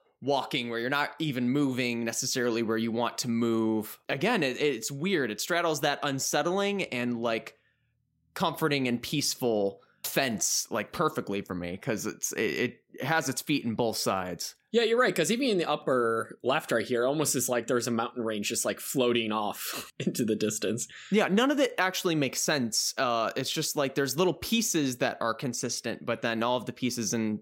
walking where you're not even moving necessarily where you want to move. Again, it, it's weird. It straddles that unsettling and like comforting and peaceful. Fence like perfectly for me because it's it, it has its feet in both sides, yeah. You're right. Because even in the upper left, right here, almost is like there's a mountain range just like floating off into the distance. Yeah, none of it actually makes sense. Uh, it's just like there's little pieces that are consistent, but then all of the pieces and